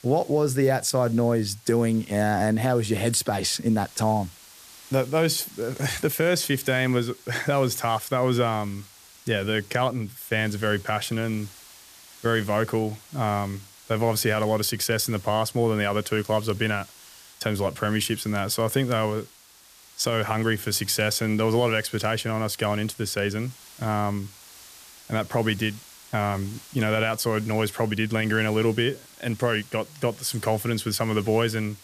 What was the outside noise doing, uh, and how was your headspace in that time? The, those the, the first fifteen was that was tough. That was um yeah the Carlton fans are very passionate and very vocal. Um they've obviously had a lot of success in the past more than the other two clubs I've been at in terms of like premierships and that. So I think they were so hungry for success and there was a lot of expectation on us going into the season um, and that probably did um, you know that outside noise probably did linger in a little bit and probably got, got some confidence with some of the boys and